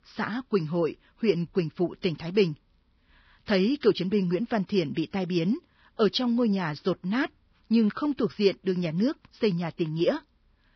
xã Quỳnh Hội, huyện Quỳnh Phụ, tỉnh Thái Bình. Thấy cựu chiến binh Nguyễn Văn Thiện bị tai biến, ở trong ngôi nhà rột nát nhưng không thuộc diện được nhà nước xây nhà tình nghĩa.